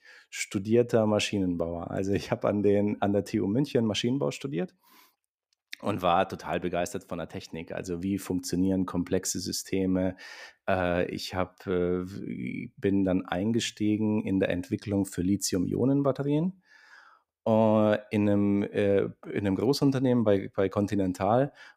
studierter Maschinenbauer. Also ich habe an, an der TU München Maschinenbau studiert und war total begeistert von der Technik. Also wie funktionieren komplexe Systeme. Ich hab, bin dann eingestiegen in der Entwicklung für Lithium-Ionen-Batterien. In einem, in einem Großunternehmen bei, bei Continental